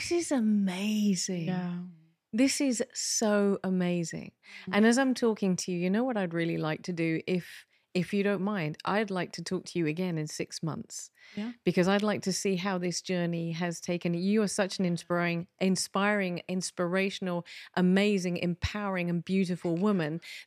is amazing. Yeah. This is so amazing. And as I'm talking to you, you know what I'd really like to do if... If you don't mind, I'd like to talk to you again in six months, yeah. because I'd like to see how this journey has taken you. Are such an inspiring, inspiring, inspirational, amazing, empowering, and beautiful woman